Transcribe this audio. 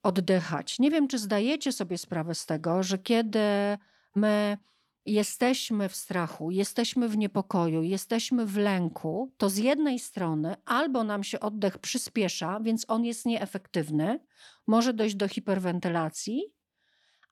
oddychać. Nie wiem, czy zdajecie sobie sprawę z tego, że kiedy my. Jesteśmy w strachu, jesteśmy w niepokoju, jesteśmy w lęku, to z jednej strony albo nam się oddech przyspiesza, więc on jest nieefektywny, może dojść do hiperwentylacji,